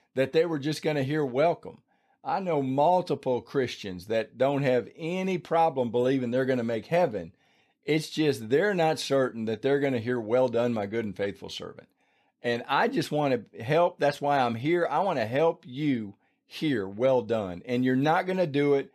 that they were just going to hear, Welcome. I know multiple Christians that don't have any problem believing they're going to make heaven. It's just they're not certain that they're going to hear, well done, my good and faithful servant. And I just want to help, that's why I'm here. I want to help you hear well done. And you're not going to do it